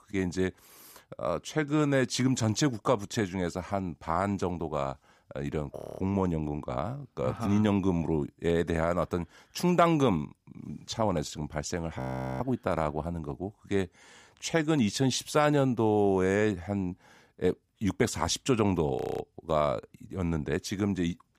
그게 이제 최근에 지금 전체 국가 부채 중에서 한반 정도가 이런 공무원연금과 군인연금으로에 그러니까 대한 어떤 충당금 차원에서 지금 발생을 하고 있다라고 하는 거고 그게 최근 2014년도에 한 640조 정도가 였는데 지금 이제